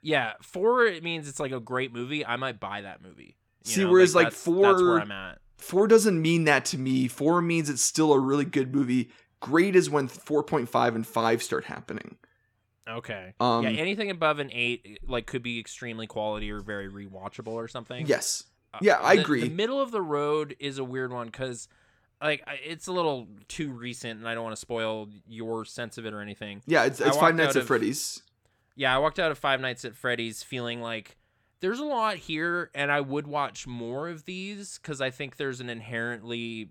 Yeah, four it means it's like a great movie. I might buy that movie. You See, know? whereas like, like that's, four, that's where I'm at. four doesn't mean that to me. Four means it's still a really good movie. Great is when four point five and five start happening. Okay. Um, yeah, anything above an eight, like, could be extremely quality or very rewatchable or something. Yes. Yeah, I uh, the, agree. The middle of the road is a weird one because, like, it's a little too recent, and I don't want to spoil your sense of it or anything. Yeah. It's, it's Five Nights at of, Freddy's. Yeah, I walked out of Five Nights at Freddy's feeling like there's a lot here, and I would watch more of these because I think there's an inherently